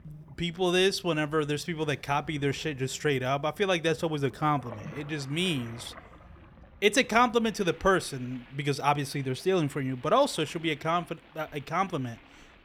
people this whenever there's people that copy their shit just straight up. I feel like that's always a compliment. It just means it's a compliment to the person because obviously they're stealing from you, but also it should be a conf- a compliment